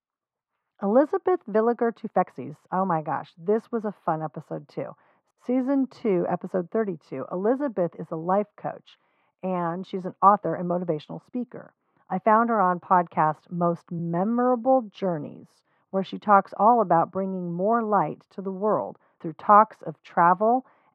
Elizabeth Villiger-Tufexis. Oh my gosh, this was a fun episode too. Season 2, episode 32. Elizabeth is a life coach, and she's an author and motivational speaker. I found her on podcast Most Memorable Journeys, where she talks all about bringing more light to the world through talks of travel